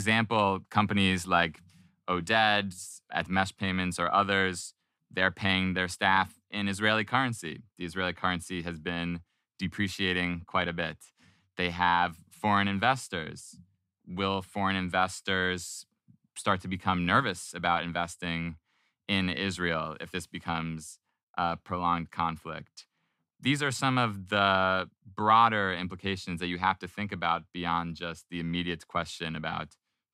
companies like oded at mesh payments or others they're paying their staff in israeli currency the israeli currency has been depreciating quite a bit they have foreign investors will foreign investors Start to become nervous about investing in Israel if this becomes a prolonged conflict. These are some of the broader implications that you have to think about beyond just the immediate question about